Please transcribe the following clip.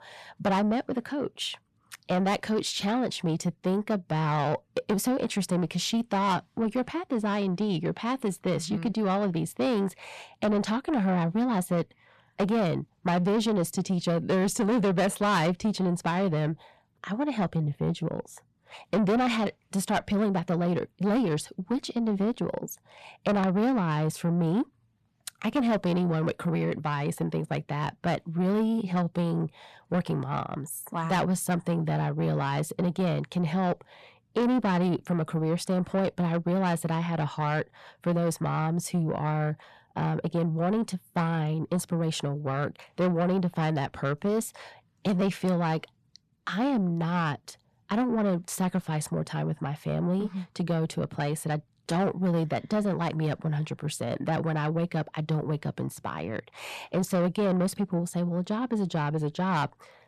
But I met with a coach. And that coach challenged me to think about it was so interesting because she thought, well, your path is I and D, your path is this, mm-hmm. you could do all of these things. And in talking to her, I realized that again, my vision is to teach others, to live their best life, teach and inspire them. I want to help individuals. And then I had to start peeling back the later layers. Which individuals? And I realized for me, I can help anyone with career advice and things like that, but really helping Working moms. Wow. That was something that I realized, and again, can help anybody from a career standpoint. But I realized that I had a heart for those moms who are, um, again, wanting to find inspirational work. They're wanting to find that purpose, and they feel like I am not, I don't want to sacrifice more time with my family mm-hmm. to go to a place that I don't really that doesn't light me up 100% that when i wake up i don't wake up inspired and so again most people will say well a job is a job is a job